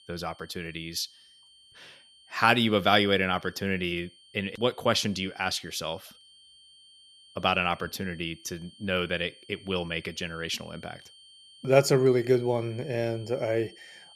those opportunities how do you evaluate an opportunity and what question do you ask yourself about an opportunity to know that it, it will make a generational impact that's a really good one and i